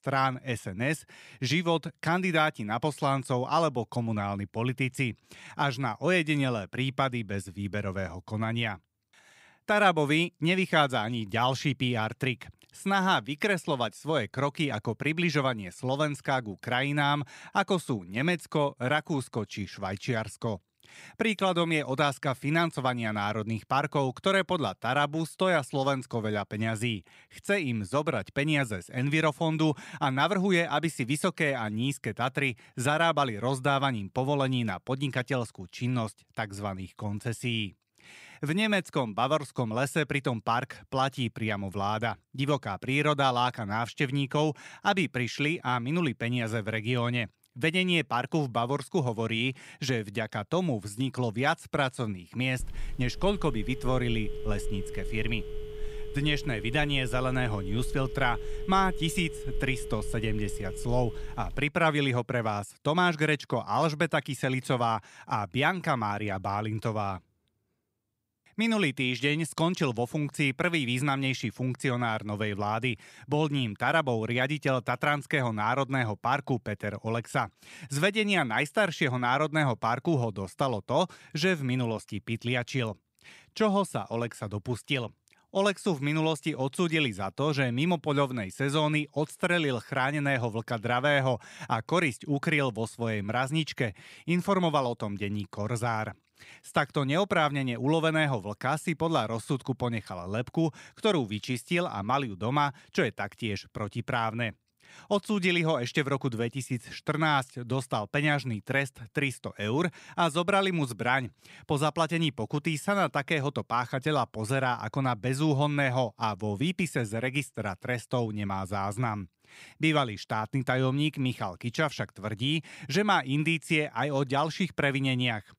SNS, život, kandidáti na poslancov alebo komunálni politici. Až na ojedinelé prípady bez výberového konania. Tarabovi nevychádza ani ďalší PR trik – Snaha vykreslovať svoje kroky ako približovanie Slovenska ku krajinám, ako sú Nemecko, Rakúsko či Švajčiarsko. Príkladom je otázka financovania národných parkov, ktoré podľa Tarabu stoja Slovensko veľa peňazí. Chce im zobrať peniaze z Envirofondu a navrhuje, aby si vysoké a nízke Tatry zarábali rozdávaním povolení na podnikateľskú činnosť tzv. koncesí. V nemeckom Bavorskom lese pritom park platí priamo vláda. Divoká príroda láka návštevníkov, aby prišli a minuli peniaze v regióne. Vedenie parku v Bavorsku hovorí, že vďaka tomu vzniklo viac pracovných miest, než koľko by vytvorili lesnícke firmy. Dnešné vydanie zeleného newsfiltra má 1370 slov a pripravili ho pre vás Tomáš Grečko, Alžbeta Kiselicová a Bianka Mária Bálintová. Minulý týždeň skončil vo funkcii prvý významnejší funkcionár novej vlády bol ním Tarabov riaditeľ Tatranského národného parku Peter Oleksa. Z vedenia najstaršieho národného parku ho dostalo to, že v minulosti pitliačil. Čoho sa Oleksa dopustil? Olexu v minulosti odsúdili za to, že mimo poľovnej sezóny odstrelil chráneného vlka dravého a korisť ukryl vo svojej mrazničke, informoval o tom denní Korzár. Z takto neoprávnenie uloveného vlka si podľa rozsudku ponechala lepku, ktorú vyčistil a mal ju doma, čo je taktiež protiprávne. Odsúdili ho ešte v roku 2014, dostal peňažný trest 300 eur a zobrali mu zbraň. Po zaplatení pokuty sa na takéhoto páchateľa pozerá ako na bezúhonného a vo výpise z registra trestov nemá záznam. Bývalý štátny tajomník Michal Kiča však tvrdí, že má indície aj o ďalších previneniach.